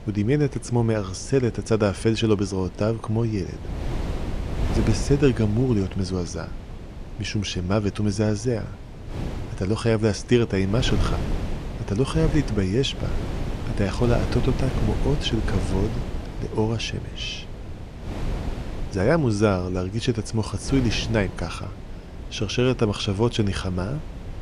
הוא דמיין את עצמו מערסל את הצד האפל שלו בזרועותיו כמו ילד. זה בסדר גמור להיות מזועזע, משום שמוות הוא מזעזע. אתה לא חייב להסתיר את האימה שלך, אתה לא חייב להתבייש בה, אתה יכול לעטות אותה כמו אות של כבוד לאור השמש. זה היה מוזר להרגיש את עצמו חצוי לשניים ככה. שרשרת המחשבות שניחמה,